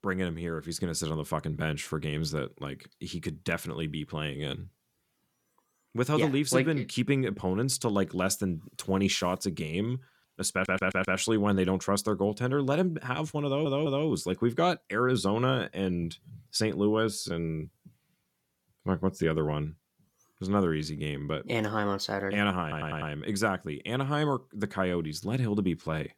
bringing him here if he's going to sit on the fucking bench for games that like he could definitely be playing in. With how yeah, the Leafs like, have been it, keeping opponents to like less than twenty shots a game, especially when they don't trust their goaltender, let him have one of those. Like we've got Arizona and St. Louis, and like what's the other one? It was another easy game, but Anaheim on Saturday. Anaheim, exactly. Anaheim or the Coyotes let Hill to be play.